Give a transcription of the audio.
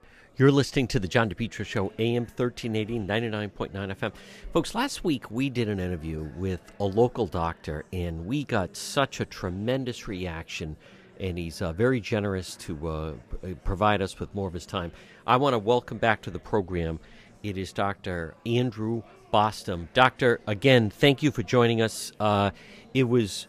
You're listening to The John DePetre Show, AM 1380, 99.9 FM. Folks, last week we did an interview with a local doctor and we got such a tremendous reaction. And he's uh, very generous to uh, provide us with more of his time. I want to welcome back to the program. It is Dr. Andrew Bostom. Doctor, again, thank you for joining us. Uh, it was